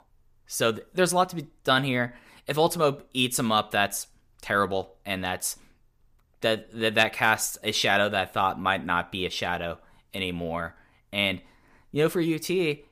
So th- there's a lot to be done here. If Ultimo eats him up, that's terrible and that's that that, that casts a shadow that I thought might not be a shadow anymore. And you know for UT,